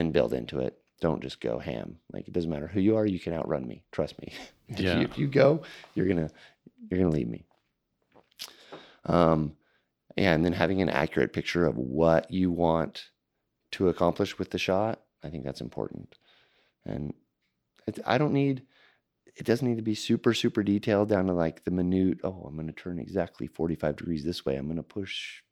build into it. Don't just go ham. Like it doesn't matter who you are, you can outrun me. Trust me. If, yeah. you, if you go you're gonna you're gonna leave me um yeah and then having an accurate picture of what you want to accomplish with the shot i think that's important and it's i don't need it doesn't need to be super super detailed down to like the minute oh i'm gonna turn exactly 45 degrees this way i'm gonna push